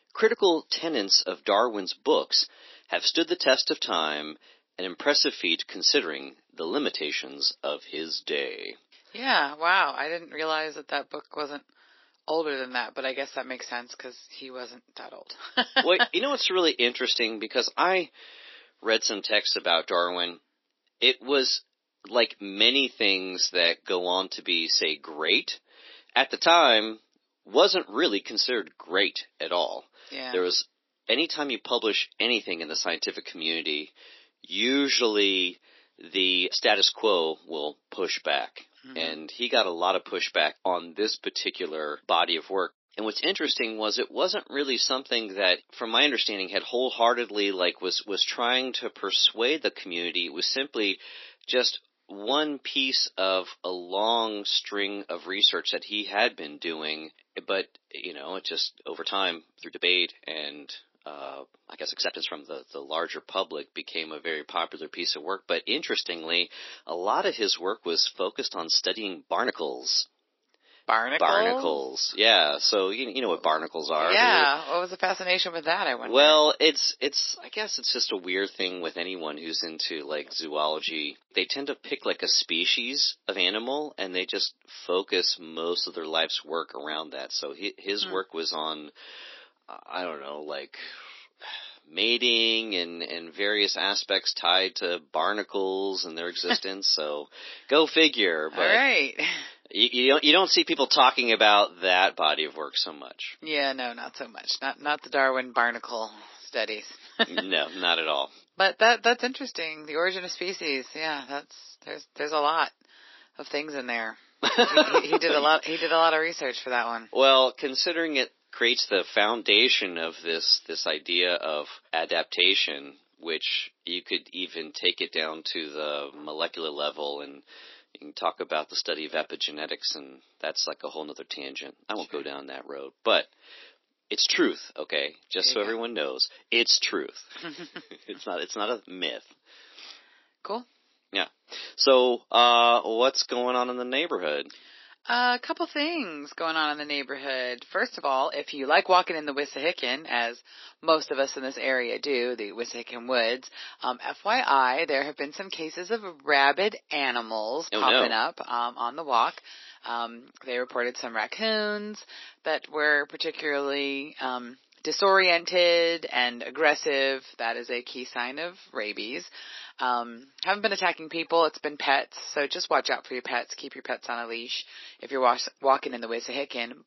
critical tenets of Darwin's books have stood the test of time an impressive feat considering the limitations of his day. yeah wow i didn't realize that that book wasn't older than that but i guess that makes sense because he wasn't that old well you know what's really interesting because i read some text about darwin it was like many things that go on to be say great at the time wasn't really considered great at all yeah there was anytime you publish anything in the scientific community usually the status quo will push back mm-hmm. and he got a lot of pushback on this particular body of work and what's interesting was it wasn't really something that from my understanding had wholeheartedly like was was trying to persuade the community it was simply just one piece of a long string of research that he had been doing but you know it just over time through debate and uh, I guess acceptance from the, the larger public became a very popular piece of work. But interestingly, a lot of his work was focused on studying barnacles. Barnacles? Barnacles. Yeah. So you, you know what barnacles are. Yeah. What was the fascination with that? I wonder. Well, it's, it's, I guess it's just a weird thing with anyone who's into like zoology. They tend to pick like a species of animal and they just focus most of their life's work around that. So his hmm. work was on. I don't know, like mating and, and various aspects tied to barnacles and their existence. so, go figure. All but right. You you don't, you don't see people talking about that body of work so much. Yeah, no, not so much. Not not the Darwin barnacle studies. no, not at all. But that that's interesting. The Origin of Species. Yeah, that's there's there's a lot of things in there. He, he, he did a lot. He did a lot of research for that one. Well, considering it. Creates the foundation of this, this idea of adaptation, which you could even take it down to the molecular level, and you can talk about the study of epigenetics, and that's like a whole other tangent. I won't sure. go down that road, but it's truth, okay? Just okay. so everyone knows, it's truth. it's not it's not a myth. Cool. Yeah. So, uh, what's going on in the neighborhood? A couple things going on in the neighborhood. First of all, if you like walking in the Wissahickon, as most of us in this area do, the Wissahickon Woods, um, FYI, there have been some cases of rabid animals oh, popping no. up um, on the walk. Um, they reported some raccoons that were particularly um, disoriented and aggressive. That is a key sign of rabies. Um, haven't been attacking people. It's been pets. So just watch out for your pets. Keep your pets on a leash if you're walk- walking in the Wissahickon.